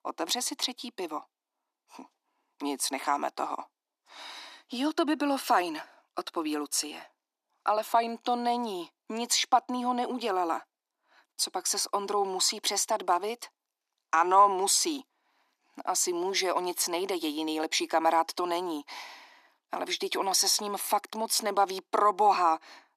Otevře si třetí pivo. Hm, nic necháme toho. Jo, to by bylo fajn, odpoví Lucie. Ale fajn to není. Nic špatného neudělala. Co pak se s Ondrou musí přestat bavit? Ano, musí. Asi může, o nic nejde, její nejlepší kamarád to není. Ale vždyť ono se s ním fakt moc nebaví pro boha.